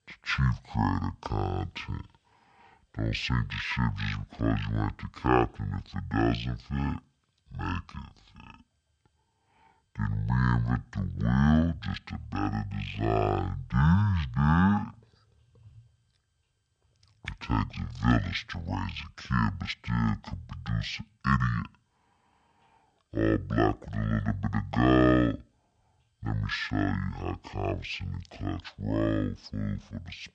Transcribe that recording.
the chief creator content. Don't sink the ship just because you ain't the captain. If it doesn't fit, make it fit. Didn't reinvent the wheel, just a better design. These did. It takes a village to raise a kid, but still could produce an idiot. All black with a little bit of gold. Let me show you how Confidence in the Clutch roll. Food for the